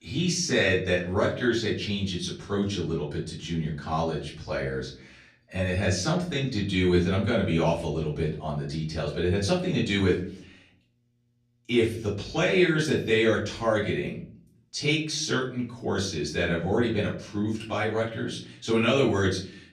he said that Rutgers had changed its approach a little bit to junior college players, and it has something to do with it. I'm going to be off a little bit on the details, but it had something to do with. If the players that they are targeting take certain courses that have already been approved by Rutgers. So, in other words,